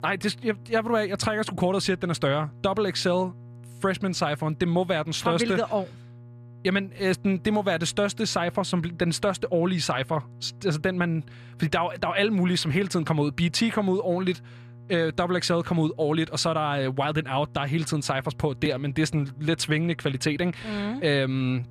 Nej, jeg, jeg, jeg, jeg trækker sgu kortet og siger, at den er større. Double XL Freshman cipher, det må være den største... Jamen, det må være det største cypher, som den største årlige cipher. Altså man... Fordi der er jo, jo alt muligt, som hele tiden kommer ud. BT kommer ud ordentligt. Double XL kom ud årligt, og så er der Wild Out, der er hele tiden cyphers på der, men det er sådan lidt svingende kvalitet, ikke? Mm.